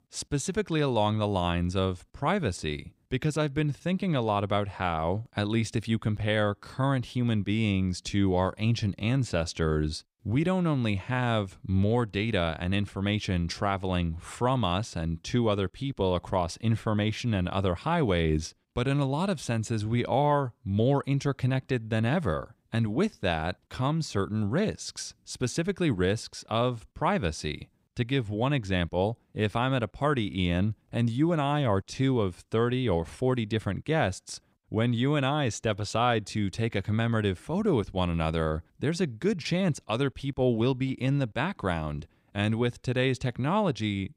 specifically along the lines of privacy. Because I've been thinking a lot about how, at least if you compare current human beings to our ancient ancestors, we don't only have more data and information traveling from us and to other people across information and other highways, but in a lot of senses, we are more interconnected than ever. And with that come certain risks, specifically risks of privacy. To give one example, if I'm at a party, Ian, and you and I are two of 30 or 40 different guests, when you and I step aside to take a commemorative photo with one another, there's a good chance other people will be in the background. And with today's technology,